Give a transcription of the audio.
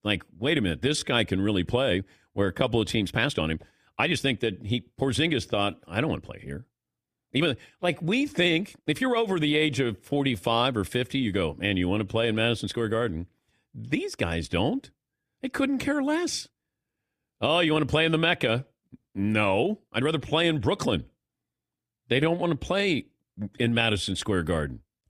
like, wait a minute, this guy can really play where a couple of teams passed on him. I just think that he Porzingis thought, I don't want to play here. Even like we think if you're over the age of forty five or fifty, you go, Man, you want to play in Madison Square Garden. These guys don't. They couldn't care less. Oh, you want to play in the Mecca? No, I'd rather play in Brooklyn. They don't want to play in Madison Square Garden